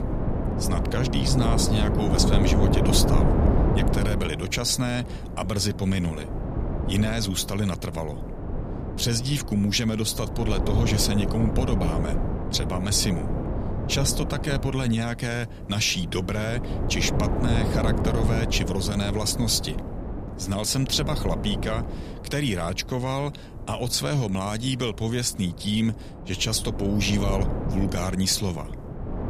Snad každý z nás nějakou ve svém životě dostal. Některé byly dočasné a brzy pominuly. Jiné zůstaly natrvalo. Přezdívku můžeme dostat podle toho, že se někomu podobáme, třeba Messimu. Často také podle nějaké naší dobré či špatné charakterové či vrozené vlastnosti. Znal jsem třeba chlapíka, který ráčkoval a od svého mládí byl pověstný tím, že často používal vulgární slova.